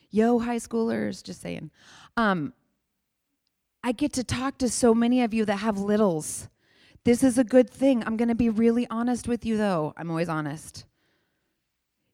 Yo, high schoolers, just saying. Um, I get to talk to so many of you that have littles. This is a good thing. I'm going to be really honest with you, though. I'm always honest.